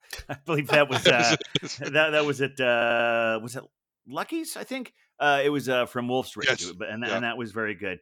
I believe that was uh, is it, is it? that. That was it. Uh, was it Lucky's? I think uh, it was uh, from Wolf's Ridge, but yes. and, yeah. and that was very good.